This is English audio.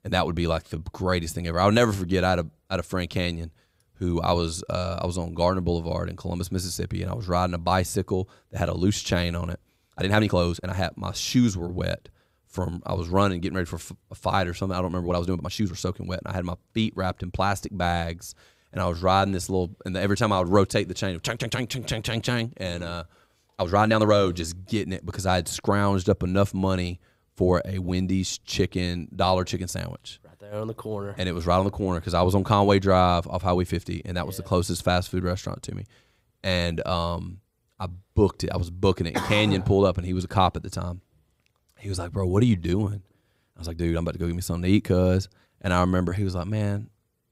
And that would be like the greatest thing ever. I'll never forget I of a, a Frank Canyon, who I was, uh, I was on Gardner Boulevard in Columbus, Mississippi, and I was riding a bicycle that had a loose chain on it. I didn't have any clothes, and I had my shoes were wet from I was running, getting ready for a, f- a fight or something. I don't remember what I was doing, but my shoes were soaking wet, and I had my feet wrapped in plastic bags, and I was riding this little. And every time I would rotate the chain, chang chang chang chang chang chang chang, and uh, I was riding down the road just getting it because I had scrounged up enough money. For a Wendy's chicken, dollar chicken sandwich. Right there on the corner. And it was right on the corner because I was on Conway Drive off Highway 50, and that yeah. was the closest fast food restaurant to me. And um, I booked it. I was booking it. Canyon pulled up, and he was a cop at the time. He was like, Bro, what are you doing? I was like, Dude, I'm about to go get me something to eat, cuz. And I remember he was like, Man,